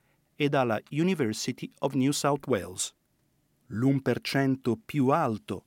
e dalla University of New South Wales. L'1% più alto